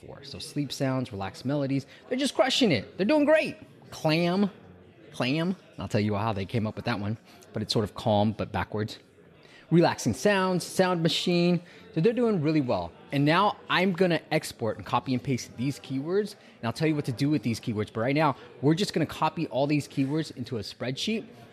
So sleep sounds, relaxed melodies. They're just crushing it. They're doing great. Clam, clam. And I'll tell you how they came up with that one, but it's sort of calm but backwards relaxing sounds sound machine so they're doing really well and now I'm going to export and copy and paste these keywords and I'll tell you what to do with these keywords but right now we're just going to copy all these keywords into a spreadsheet